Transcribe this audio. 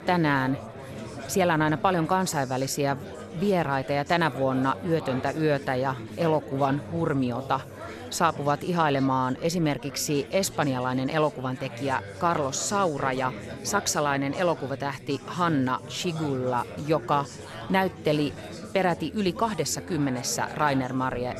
tänään. Siellä on aina paljon kansainvälisiä vieraita ja tänä vuonna yötöntä yötä ja elokuvan hurmiota saapuvat ihailemaan esimerkiksi espanjalainen elokuvan Carlos Saura ja saksalainen elokuvatähti Hanna Sigulla, joka näytteli peräti yli 20 Rainer, Marje,